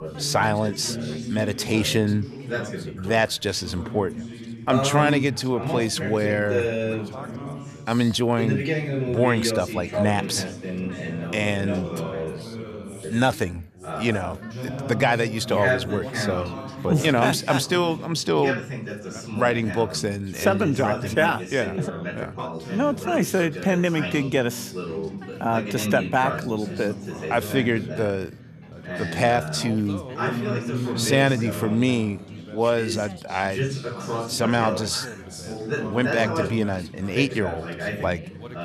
silence, meditation, that's just as important. I'm trying to get to a place where I'm enjoying boring stuff like naps and nothing. You know, it, the guy that used to always work. So, but you know, I'm, I'm still I'm still writing books and, and seven jobs. Directing. Yeah, yeah, yeah. No, it's nice. The pandemic did get us uh, to step back a little bit. I figured the, the path to sanity for me was I, I somehow just went back to being a, an eight year old. Like,